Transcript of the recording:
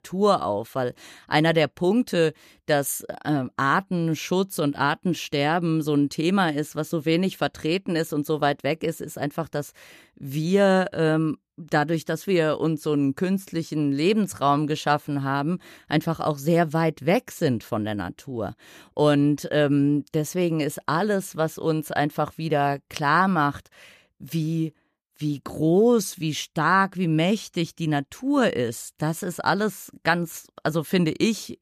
auf, weil einer der Punkte, dass äh, Artenschutz und Artensterben so ein Thema ist, was so wenig vertreten ist und so weit weg ist, ist einfach, dass wir, ähm, dadurch, dass wir uns so einen künstlichen Lebensraum geschaffen haben, einfach auch sehr weit weg sind von der Natur. Und ähm, deswegen ist alles, was uns einfach wieder klar macht, wie wie groß, wie stark, wie mächtig die Natur ist, das ist alles ganz, also finde ich,